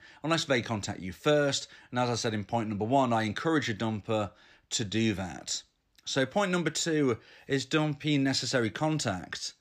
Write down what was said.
unless they contact you first, And as I said in point number one, I encourage a dumper to do that. So point number two is dumping necessary contact.